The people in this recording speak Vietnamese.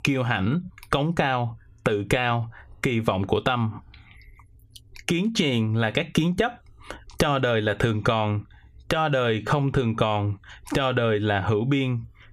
kiêu hãnh, cống cao, tự cao, kỳ vọng của tâm. Kiến triền là các kiến chấp, cho đời là thường còn, cho đời không thường còn, cho đời là hữu biên,